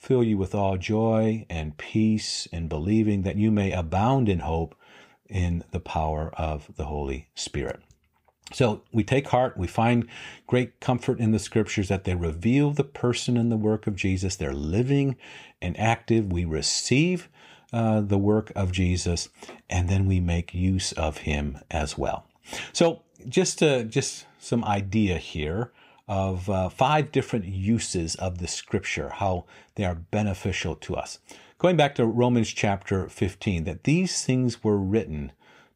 fill you with all joy and peace in believing that you may abound in hope. In the power of the Holy Spirit, so we take heart. We find great comfort in the Scriptures that they reveal the person and the work of Jesus. They're living and active. We receive uh, the work of Jesus, and then we make use of Him as well. So, just uh, just some idea here. Of uh, five different uses of the scripture, how they are beneficial to us. Going back to Romans chapter 15, that these things were written